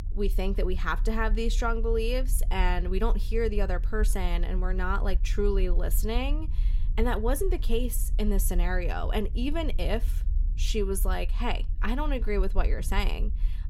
we think that we have to have these strong beliefs and we don't hear the other person and we're not like truly listening and that wasn't the case in this scenario and even if she was like hey i don't agree with what you're saying